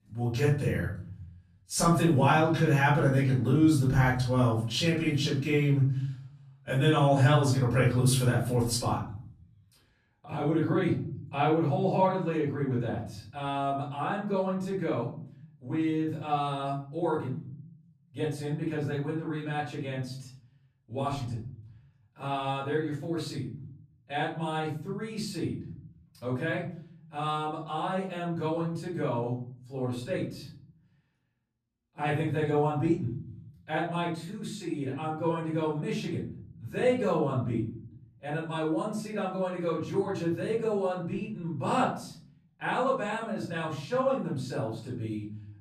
will get there. Something wild could happen, and they could lose the Pac-12 championship game, and then all hell is going to break loose for that fourth spot. I would agree. I would wholeheartedly agree with that. Um, I'm going to go with uh, Oregon. Gets in because they win the rematch against Washington. Uh, they're your four seed. At my three seed, okay, um, I am going to go Florida State. I think they go unbeaten. At my two seed, I'm going to go Michigan. They go unbeaten. And at my one seed, I'm going to go Georgia. They go unbeaten. But Alabama is now showing themselves to be